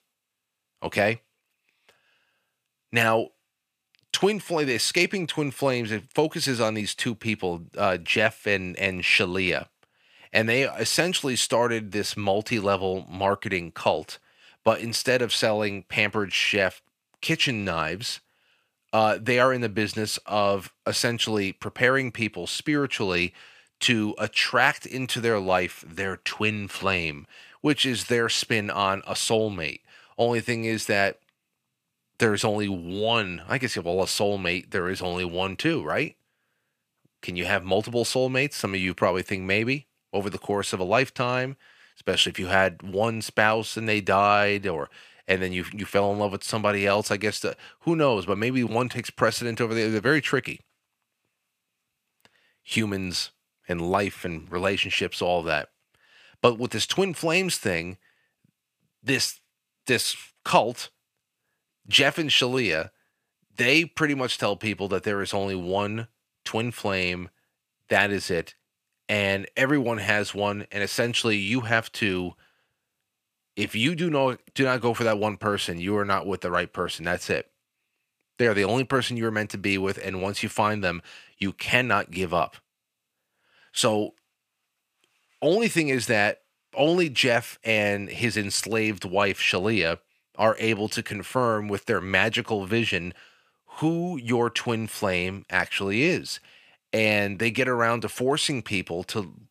okay now twin flame the escaping twin flames it focuses on these two people uh, jeff and, and shalia and they essentially started this multi-level marketing cult but instead of selling pampered chef kitchen knives uh, they are in the business of essentially preparing people spiritually to attract into their life their twin flame, which is their spin on a soulmate. Only thing is that there's only one. I guess you have all a soulmate. There is only one too, right? Can you have multiple soulmates? Some of you probably think maybe over the course of a lifetime, especially if you had one spouse and they died, or and then you you fell in love with somebody else. I guess the, who knows? But maybe one takes precedent over the other. Very tricky. Humans. And life and relationships, all of that. But with this twin flames thing, this this cult, Jeff and Shalia, they pretty much tell people that there is only one twin flame. That is it. And everyone has one. And essentially you have to if you do not do not go for that one person, you are not with the right person. That's it. They are the only person you are meant to be with. And once you find them, you cannot give up. So, only thing is that only Jeff and his enslaved wife, Shalia, are able to confirm with their magical vision who your twin flame actually is. And they get around to forcing people to